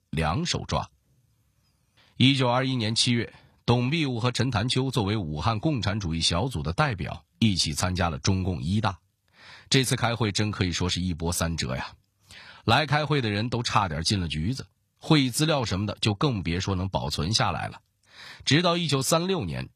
两手抓。一九二一年七月，董必武和陈潭秋作为武汉共产主义小组的代表，一起参加了中共一大。这次开会真可以说是一波三折呀！来开会的人都差点进了局子，会议资料什么的就更别说能保存下来了。直到一九三六年